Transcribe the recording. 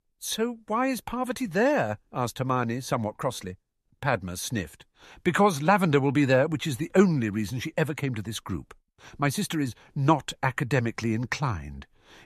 So, why is poverty there? asked Hermione somewhat crossly. Padma sniffed. Because Lavender will be there, which is the only reason she ever came to this group. My sister is not academically inclined.